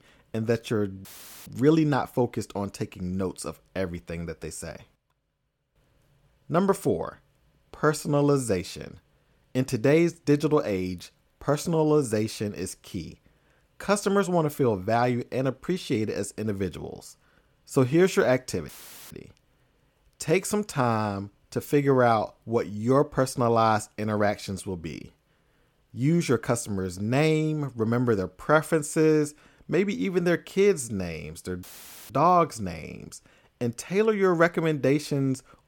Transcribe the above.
and that you're really not focused on taking notes of everything that they say. Number four, personalization. In today's digital age, personalization is key. Customers want to feel valued and appreciated as individuals. So here's your activity take some time. To figure out what your personalized interactions will be, use your customer's name, remember their preferences, maybe even their kids' names, their dogs' names, and tailor your recommendations